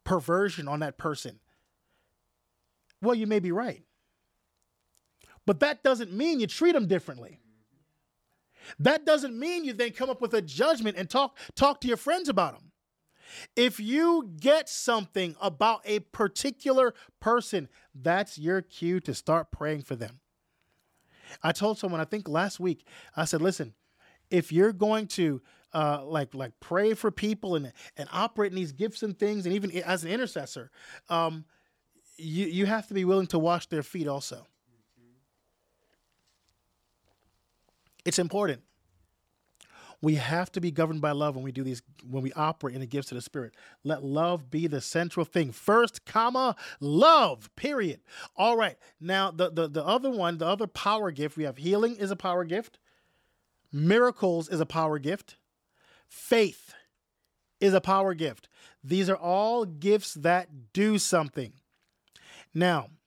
perversion on that person. Well, you may be right but that doesn't mean you treat them differently that doesn't mean you then come up with a judgment and talk, talk to your friends about them if you get something about a particular person that's your cue to start praying for them i told someone i think last week i said listen if you're going to uh, like, like pray for people and, and operate in these gifts and things and even as an intercessor um, you, you have to be willing to wash their feet also It's important. We have to be governed by love when we do these, when we operate in the gifts of the Spirit. Let love be the central thing. First, comma, love. Period. All right. Now, the, the the other one, the other power gift. We have healing is a power gift. Miracles is a power gift. Faith is a power gift. These are all gifts that do something. Now,